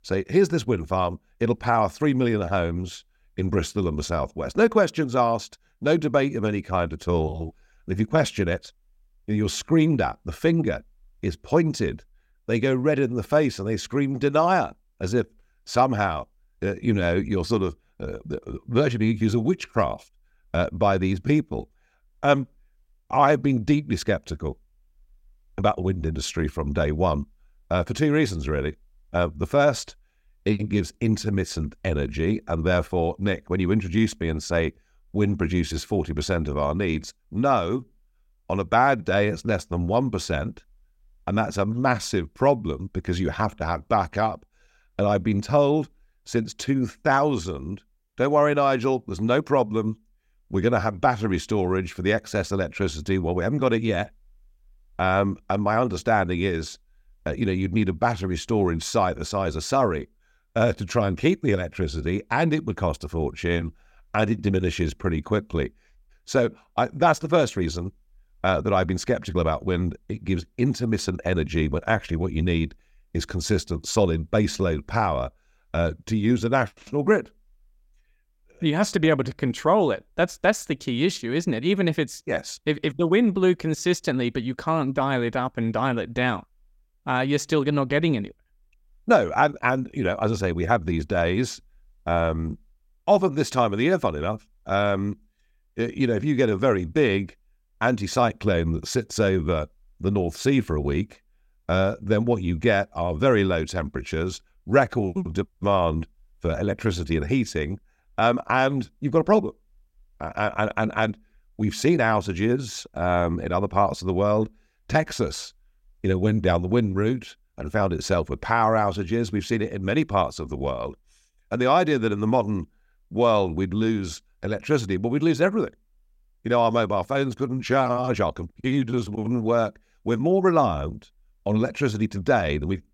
say, Here's this wind farm. It'll power 3 million homes in Bristol and the Southwest. No questions asked. No debate of any kind at all. If you question it, you're screamed at. The finger is pointed. They go red in the face and they scream denier, as if. Somehow, uh, you know, you're sort of uh, virtually accused of witchcraft uh, by these people. Um, I've been deeply skeptical about the wind industry from day one uh, for two reasons, really. Uh, the first, it gives intermittent energy. And therefore, Nick, when you introduce me and say wind produces 40% of our needs, no, on a bad day, it's less than 1%. And that's a massive problem because you have to have backup and i've been told since 2000, don't worry, nigel, there's no problem, we're going to have battery storage for the excess electricity. well, we haven't got it yet. Um, and my understanding is, uh, you know, you'd need a battery storage site the size of surrey uh, to try and keep the electricity, and it would cost a fortune, and it diminishes pretty quickly. so I, that's the first reason uh, that i've been skeptical about wind. it gives intermittent energy, but actually what you need, consistent solid baseload power uh, to use the national grid you has to be able to control it that's that's the key issue isn't it even if it's yes if, if the wind blew consistently but you can't dial it up and dial it down uh, you're still you're not getting any no and and you know as I say we have these days um often this time of the year fun enough um, it, you know if you get a very big anti-cyclone that sits over the North Sea for a week, uh, then what you get are very low temperatures, record demand for electricity and heating, um, and you've got a problem. Uh, and, and, and we've seen outages um, in other parts of the world. Texas, you know, went down the wind route and found itself with power outages. We've seen it in many parts of the world. And the idea that in the modern world we'd lose electricity, but we'd lose everything. You know, our mobile phones couldn't charge, our computers wouldn't work. We're more reliant. On electricity today, than we've